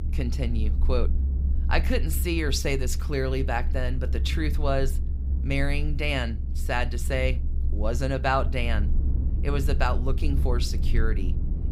continue quote i couldn't see or say this clearly back then but the truth was marrying dan sad to say wasn't about dan it was about looking for security